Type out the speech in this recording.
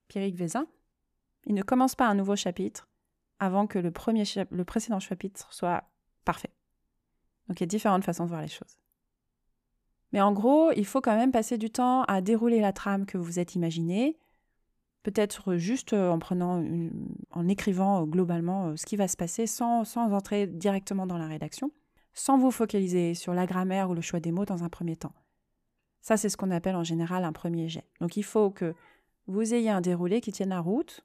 Pierrick Vézin, il ne commence pas un nouveau chapitre avant que le, premier cha- le précédent chapitre soit parfait. Donc il y a différentes façons de voir les choses. Mais en gros, il faut quand même passer du temps à dérouler la trame que vous vous êtes imaginée, peut-être juste en, prenant une, en écrivant globalement ce qui va se passer sans, sans entrer directement dans la rédaction, sans vous focaliser sur la grammaire ou le choix des mots dans un premier temps. Ça, c'est ce qu'on appelle en général un premier jet. Donc il faut que vous ayez un déroulé qui tienne la route